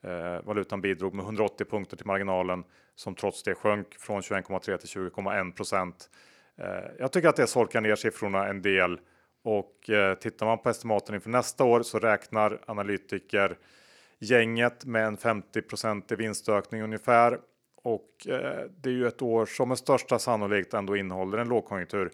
Valutan bidrog med 180 punkter till marginalen som trots det sjönk från 21,3 till 20,1 Jag tycker att det solkar ner siffrorna en del. Och tittar man på estimaten inför nästa år så räknar analytiker Gänget med en 50 i vinstökning ungefär. Och eh, det är ju ett år som är största sannolikt ändå innehåller en lågkonjunktur.